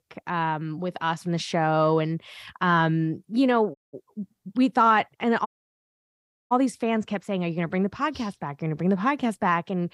um with us and the show and um you know we thought and all these fans kept saying are you going to bring the podcast back you're going to bring the podcast back and